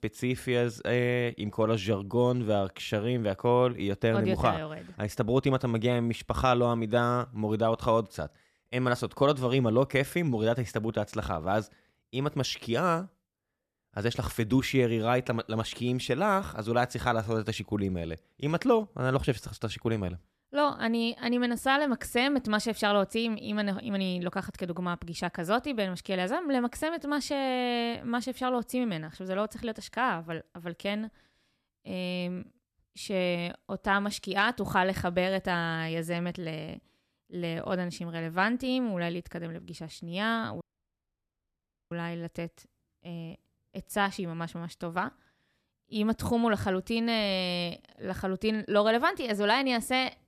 הזה, אה, עם כל הז'רגון והקשרים והכול, היא יותר עוד נמוכה. עוד יותר יורד. ההסתברות, אם אתה מגיע עם משפחה לא עמידה, מורידה אותך עוד קצת. אין מה לעשות, כל הדברים הלא כיפיים מורידה את ההסתברות להצלחה. ואז אם את משקיעה, אז יש לך פדושי יריראית למשקיעים שלך, אז אולי את צריכה לעשות את השיקולים האלה. אם את לא, אני לא חושב שצריך לעשות את השיקולים האלה. לא, אני, אני מנסה למקסם את מה שאפשר להוציא, אם אני, אם אני לוקחת כדוגמה פגישה כזאת בין משקיע ליזם, למקסם את מה, ש, מה שאפשר להוציא ממנה. עכשיו, זה לא צריך להיות השקעה, אבל, אבל כן, שאותה משקיעה תוכל לחבר את היזמת ל, לעוד אנשים רלוונטיים, אולי להתקדם לפגישה שנייה, אולי לתת אה, עצה שהיא ממש ממש טובה. אם התחום הוא לחלוטין, אה, לחלוטין לא רלוונטי, אז אולי אני אעשה...